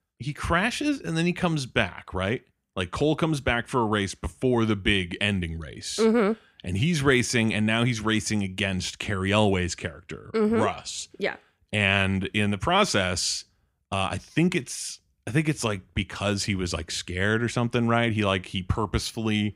he crashes and then he comes back, right like Cole comes back for a race before the big ending race-hmm and he's racing and now he's racing against Carrie Elway's character mm-hmm. russ yeah and in the process uh, i think it's i think it's like because he was like scared or something right he like he purposefully